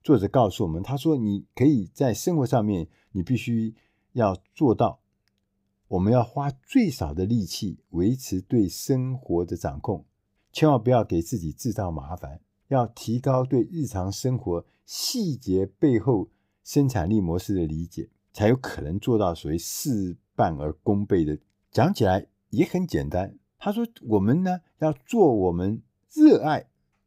作者告诉我们，他说：“你可以在生活上面，你必须要做到，我们要花最少的力气维持对生活的掌控，千万不要给自己制造麻烦，要提高对日常生活细节背后。”生产力模式的理解，才有可能做到所谓事半而功倍的。讲起来也很简单。他说：“我们呢要做我们热爱